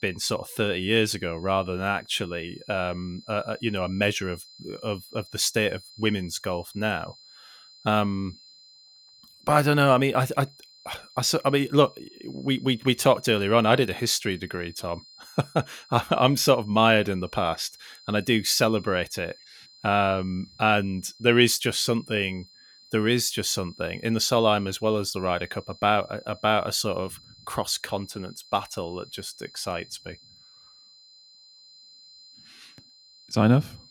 been sort of 30 years ago rather than actually um a, a, you know a measure of, of of the state of women's golf now um but i don't know i mean i i i, I mean look we, we we talked earlier on i did a history degree tom i'm sort of mired in the past and i do celebrate it um and there is just something there is just something in the Solheim as well as the Ryder Cup about, about a sort of cross-continents battle that just excites me. Is that enough?